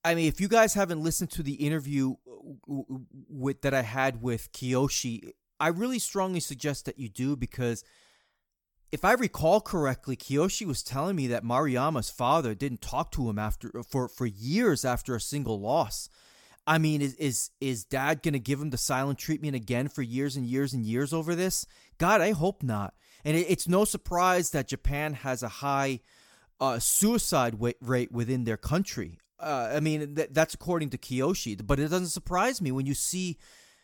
i mean if you guys haven't listened to the interview with that i had with kiyoshi i really strongly suggest that you do because if i recall correctly kiyoshi was telling me that mariyama's father didn't talk to him after for for years after a single loss I mean, is is, is dad going to give him the silent treatment again for years and years and years over this? God, I hope not. And it, it's no surprise that Japan has a high uh, suicide rate within their country. Uh, I mean, th- that's according to Kiyoshi. But it doesn't surprise me when you see